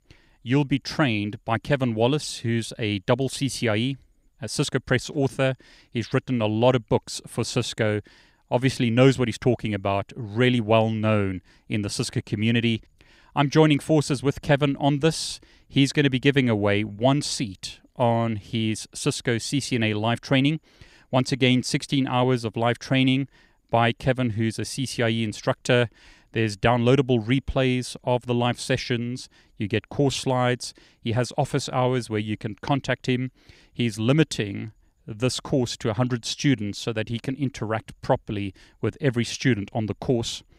You'll be trained by Kevin Wallace, who's a double CCIE. A Cisco Press author, he's written a lot of books for Cisco, obviously knows what he's talking about, really well known in the Cisco community. I'm joining forces with Kevin on this. He's going to be giving away one seat on his Cisco CCNA live training. Once again, 16 hours of live training by Kevin, who's a CCIE instructor. There's downloadable replays of the live sessions. You get course slides. He has office hours where you can contact him. He's limiting this course to 100 students so that he can interact properly with every student on the course.